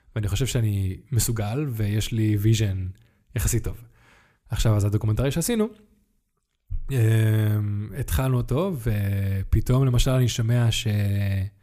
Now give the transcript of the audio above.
ואני חושב שאני מסוגל, ויש לי ויז'ן יחסית טוב. עכשיו, אז הדוקומנטרי שעשינו, Uh, התחלנו אותו, ופתאום למשל אני שומע